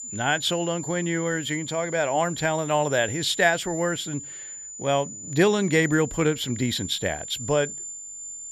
Not sold on Quinn Ewers. You can talk about arm talent and all of that. His stats were worse than. Well, Dylan Gabriel put up some decent stats, but